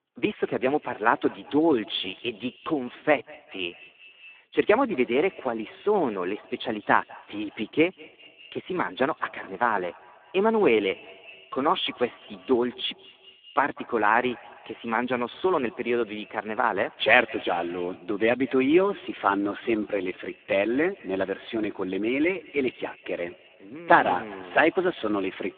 visto che abbiamo parlato di dolci e di confetti, cerchiamo di vedere quali sono le specialità tipiche che si mangiano a carnevale. Emanuele. Conosci questi dolci particolari che si mangiano solo nel periodo di carnevale? Certo Giallo, dove abito io si fanno sempre le frittelle nella versione con le mele e le chiacchiere. Mm. Tara, sai cosa sono le